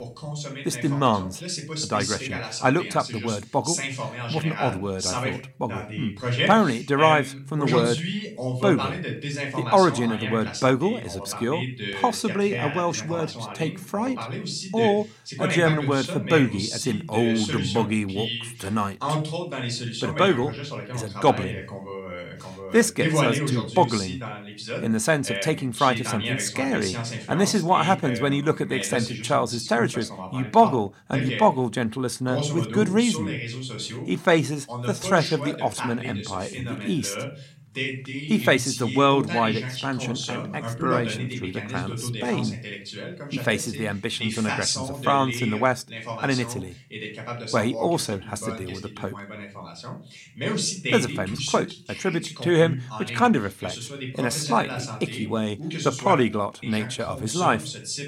This demands a digression. I looked up the word "boggle," and what an odd word! I thought "boggle." Hmm. Apparently, it derives from the word "bogle." The origin of the word "bogle" is obscure. Possibly, a Welsh word to take fright, or a German word for bogey, as in "Old boggy walks tonight." But a bogle is a goblin. This gets us to boggling in the sense of taking fright of something scary and this is what happens when you look at the extent of charles's territories you boggle and you boggle gentle listener with good reason he faces the threat of the ottoman empire in the east he faces the worldwide expansion and exploration through the crown of spain he faces the ambitions and aggressions of france in the west and in italy where he also has to deal with the pope there's a famous quote attributed to him which kind of reflects, in a slightly icky way, the polyglot nature of his life.